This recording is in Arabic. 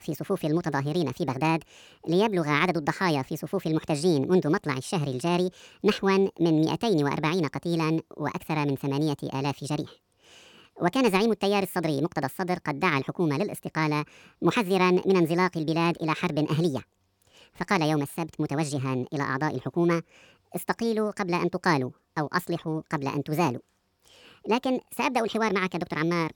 في صفوف المتظاهرين في بغداد ليبلغ عدد الضحايا في صفوف المحتجين منذ مطلع الشهر الجاري نحو من 240 قتيلا وأكثر من ثمانية آلاف جريح وكان زعيم التيار الصدري مقتدى الصدر قد دعا الحكومة للاستقالة محذرا من انزلاق البلاد إلى حرب أهلية فقال يوم السبت متوجها إلى أعضاء الحكومة استقيلوا قبل ان تقالوا او اصلحوا قبل ان تزالوا. لكن سابدا الحوار معك دكتور عمار